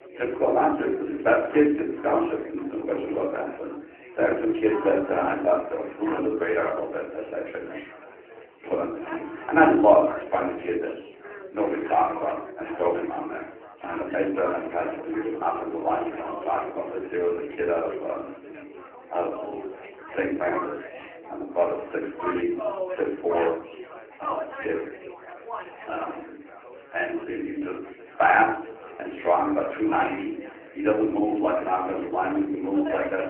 difficult not to, because the best kids get the scholarships, and there's no question about that. But there are some kids that uh, I thought uh, flew under the radar a little bit that I tried to put on the team. And I love to find the kid that nobody's talking about and throw him on there. I, I've done that in the past couple of years. An offensive lineman, no one's talking about. This year was a kid out of uh, out of um, St. Francis, uh, about a six three, six four kid. Um and he's just fast and strong about 290 he doesn't move like an offensive lineman he moves like a